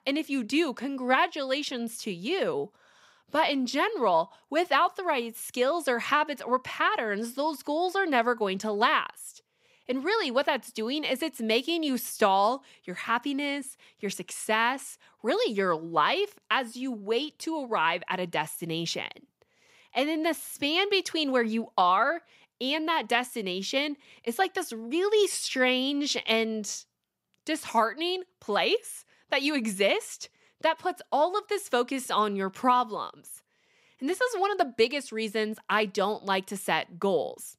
and if you do, congratulations to you. But in general, without the right skills or habits or patterns, those goals are never going to last. And really what that's doing is it's making you stall your happiness, your success, really your life as you wait to arrive at a destination. And then the span between where you are and that destination, it's like this really strange and disheartening place that you exist that puts all of this focus on your problems. And this is one of the biggest reasons I don't like to set goals.